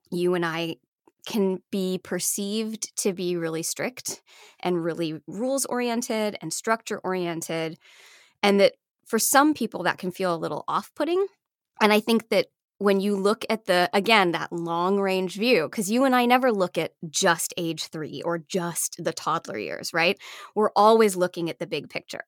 you and i can be perceived to be really strict and really rules oriented and structure oriented. And that for some people, that can feel a little off putting. And I think that when you look at the, again, that long range view, because you and I never look at just age three or just the toddler years, right? We're always looking at the big picture.